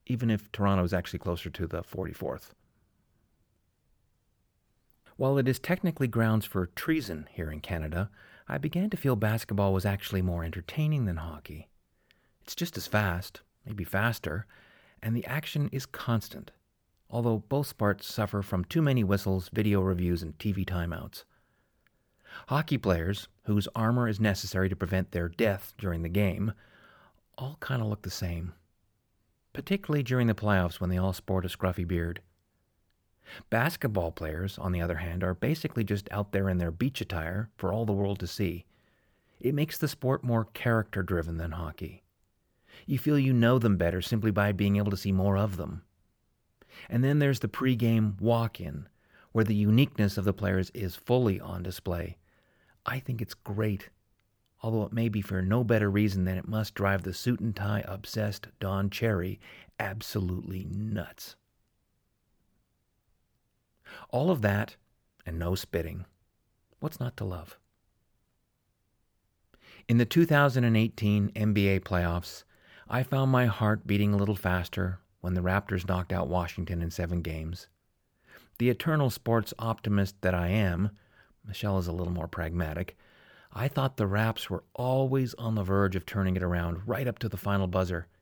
even if Toronto is actually closer to the 44th. While it is technically grounds for treason here in Canada, I began to feel basketball was actually more entertaining than hockey. It's just as fast, maybe faster, and the action is constant, although both sports suffer from too many whistles, video reviews, and TV timeouts. Hockey players, Whose armor is necessary to prevent their death during the game, all kind of look the same, particularly during the playoffs when they all sport a scruffy beard. Basketball players, on the other hand, are basically just out there in their beach attire for all the world to see. It makes the sport more character driven than hockey. You feel you know them better simply by being able to see more of them. And then there's the pregame walk in, where the uniqueness of the players is fully on display. I think it's great, although it may be for no better reason than it must drive the suit and tie obsessed Don Cherry absolutely nuts. All of that and no spitting. What's not to love? In the 2018 NBA playoffs, I found my heart beating a little faster when the Raptors knocked out Washington in seven games. The eternal sports optimist that I am, Michelle is a little more pragmatic. I thought the Raps were always on the verge of turning it around right up to the final buzzer